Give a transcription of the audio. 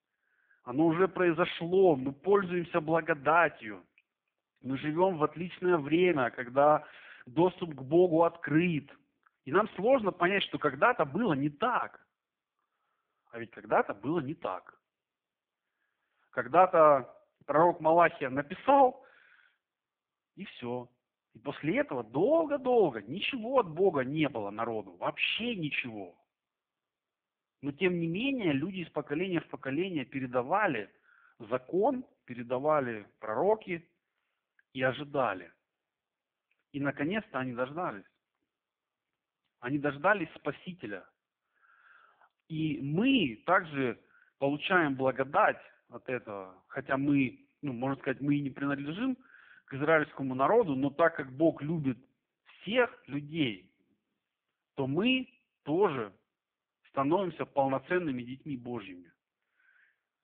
Оно уже произошло. Мы пользуемся благодатью. Мы живем в отличное время, когда доступ к Богу открыт. И нам сложно понять, что когда-то было не так. А ведь когда-то было не так. Когда-то пророк Малахия написал, и все. И после этого долго-долго ничего от Бога не было народу. Вообще ничего. Но тем не менее люди из поколения в поколение передавали закон, передавали пророки и ожидали. И наконец-то они дождались. Они дождались спасителя. И мы также получаем благодать от этого, хотя мы, ну, можно сказать, мы и не принадлежим к израильскому народу, но так как Бог любит всех людей, то мы тоже становимся полноценными детьми Божьими.